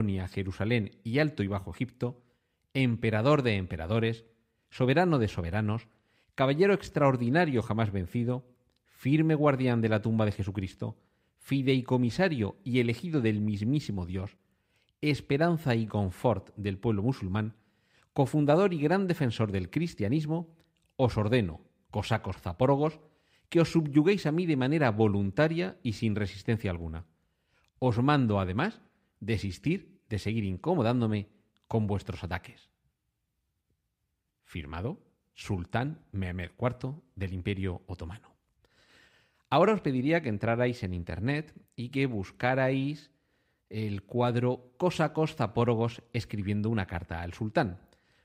Jerusalén y Alto y Bajo Egipto, emperador de emperadores, soberano de soberanos, Caballero extraordinario jamás vencido, firme guardián de la tumba de Jesucristo, fideicomisario y elegido del mismísimo Dios, esperanza y confort del pueblo musulmán, cofundador y gran defensor del cristianismo, os ordeno, cosacos zaporogos, que os subyuguéis a mí de manera voluntaria y sin resistencia alguna. Os mando además desistir de seguir incomodándome con vuestros ataques. Firmado Sultán Mehmed IV del Imperio Otomano. Ahora os pediría que entrarais en internet y que buscarais el cuadro Cósacos Zaporogos escribiendo una carta al Sultán